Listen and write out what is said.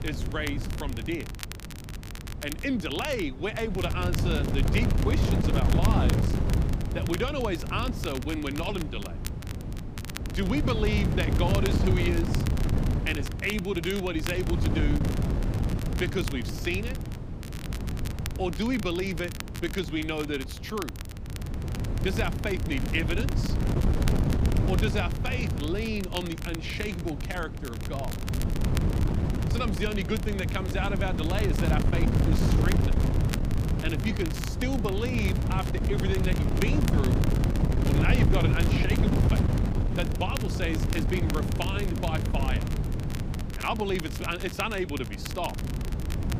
is raised from the dead. And in delay, we're able to answer the deep questions of our lives that we don't always answer when we're not in delay. Do we believe that God is who he is and is able to do what he's able to do because we've seen it? Or do we believe it because we know that it's true? Does our faith need evidence? Or does our faith lean on the unshakable character of God? Sometimes the only good thing that comes out of our delay is that our faith is strengthened. And if you can still believe after everything that you've been through, well, now you've got an unshakable faith that the Bible says has been refined by fire. And I believe it's, it's unable to be stopped